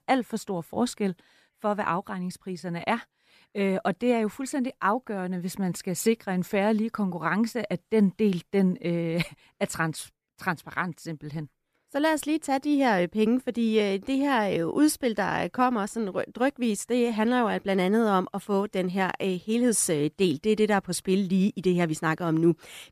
alt for stor forskel for, hvad afregningspriserne er. Øh, og det er jo fuldstændig afgørende, hvis man skal sikre en færre lige konkurrence, at den del den, øh, er trans- transparent simpelthen. Så lad os lige tage de her penge, fordi det her udspil, der kommer sådan drygvis, det handler jo blandt andet om at få den her helhedsdel. Det er det, der er på spil lige i det her, vi snakker om nu.